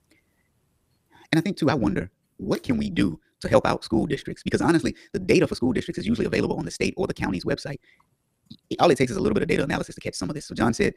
And I think too I wonder what can we do to help out school districts because honestly the data for school districts is usually available on the state or the county's website. It, all it takes is a little bit of data analysis to catch some of this. So, John said,